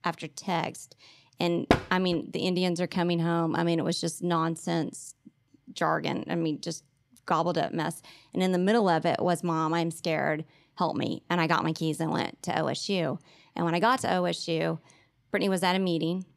after text. And I mean, the Indians are coming home. I mean, it was just nonsense, jargon. I mean, just gobbled up mess. And in the middle of it was, Mom, I'm scared. Help me. And I got my keys and went to OSU. And when I got to OSU, Brittany was at a meeting.